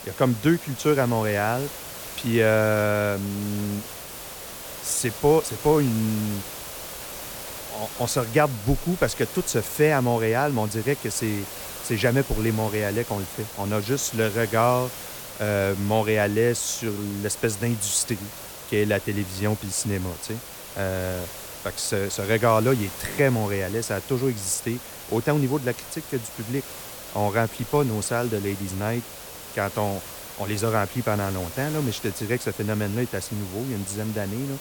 Il y a comme deux cultures à Montréal. Puis euh, c'est, pas, c'est pas une. On, on se regarde beaucoup parce que tout se fait à Montréal, mais on dirait que c'est, c'est jamais pour les Montréalais qu'on le fait. On a juste le regard euh, montréalais sur l'espèce d'industrie qu'est la télévision puis le cinéma. Tu sais. euh, fait que ce, ce regard-là, il est très montréalais. Ça a toujours existé. Autant au niveau de la critique que du public. On remplit pas nos salles de Ladies Night quand on, on les a remplis pendant longtemps. Là. Mais je te dirais que ce phénomène-là est assez nouveau. Il y a une dizaine d'années, là.